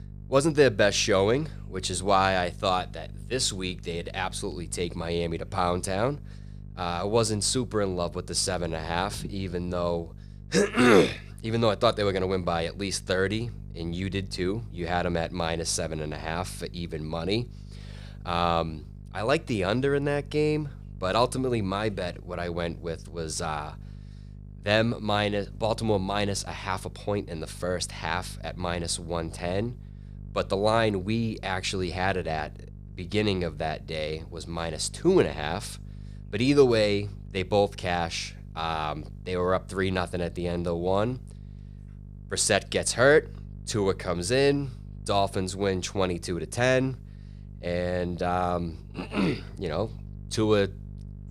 wasn't their best showing, which is why I thought that this week they'd absolutely take Miami to Poundtown. Uh, I wasn't super in love with the seven and a half even though even though I thought they were going to win by at least 30 and you did too, you had them at minus seven and a half for even money. Um, I liked the under in that game, but ultimately my bet what I went with was uh, them minus Baltimore minus a half a point in the first half at minus 110. But the line we actually had it at beginning of that day was minus two and a half. But either way, they both cash. Um, they were up three nothing at the end of one. Brissette gets hurt. Tua comes in. Dolphins win twenty two to ten. And um, you know, Tua